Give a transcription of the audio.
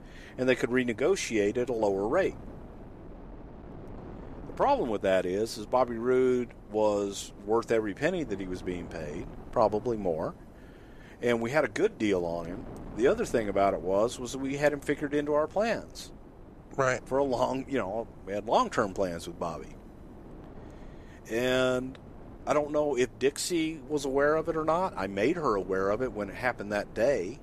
and they could renegotiate at a lower rate. The problem with that is is Bobby Roode was worth every penny that he was being paid probably more and we had a good deal on him the other thing about it was was that we had him figured into our plans right for a long you know we had long term plans with bobby and i don't know if dixie was aware of it or not i made her aware of it when it happened that day